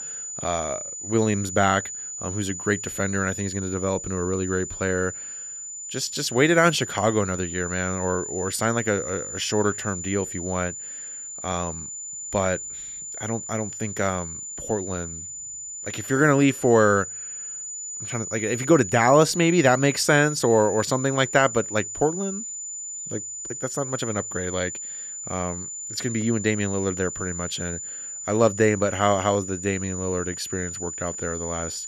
williams back uh, who's a great defender and i think he's going to develop into a really great player just just wait it out on Chicago another year, man, or or sign like a, a, a shorter term deal if you want. Um, but I don't I don't think um, Portland like if you're gonna leave for I'm trying to like if you go to Dallas, maybe that makes sense or or something like that, but like Portland, like like that's not much of an upgrade. Like um, it's gonna be you and Damian Lillard there pretty much. And I love Dame, but how, how has the Damian Lillard experience worked out there the last